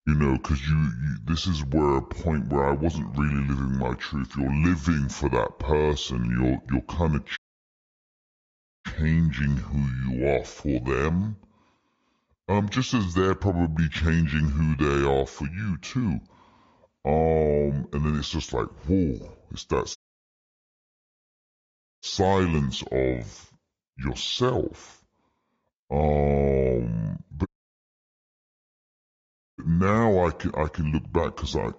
You know, because you, you, this is where a point where I wasn't really living my truth. You're living for that person. You're you're kind of changing who you are for them, um. Just as they're probably changing who they are for you too, um. And then it's just like whoa, it's that silence of yourself. Um. But now I can, I can look back because I